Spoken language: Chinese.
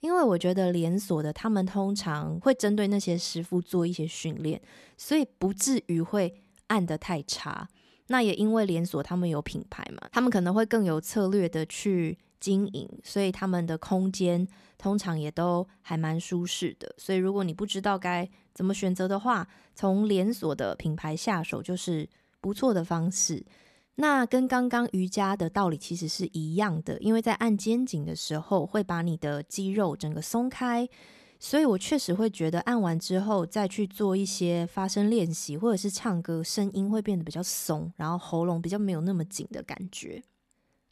因为我觉得连锁的他们通常会针对那些师傅做一些训练，所以不至于会按的太差。那也因为连锁，他们有品牌嘛，他们可能会更有策略的去经营，所以他们的空间通常也都还蛮舒适的。所以如果你不知道该怎么选择的话，从连锁的品牌下手就是不错的方式。那跟刚刚瑜伽的道理其实是一样的，因为在按肩颈的时候会把你的肌肉整个松开。所以，我确实会觉得按完之后，再去做一些发声练习或者是唱歌，声音会变得比较松，然后喉咙比较没有那么紧的感觉